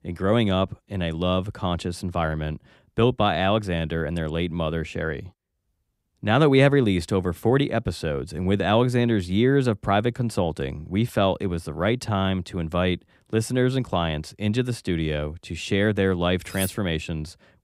in growing up in a love conscious environment built by Alexander and their late mother, Sherry. Now that we have released over 40 episodes, and with Alexander's years of private consulting, we felt it was the right time to invite listeners and clients into the studio to share their life transformations